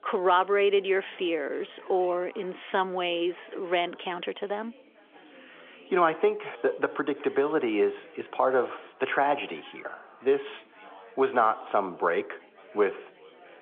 corroborated your fears or in some ways ran counter to them? You know, I think that the predictability is, is part of the tragedy here. This was not some break with